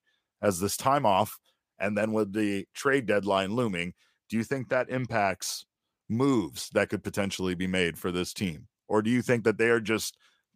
as this time off, and then with the trade deadline looming, do you think that impacts moves that could potentially be made for this team, or do you think that they are just